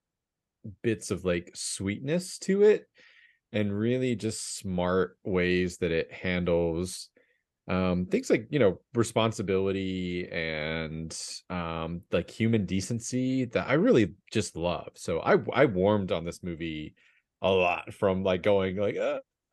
bits of like sweetness to it and really just smart ways that it handles. Um, things like you know responsibility and um, like human decency that I really just love. So I I warmed on this movie a lot from like going like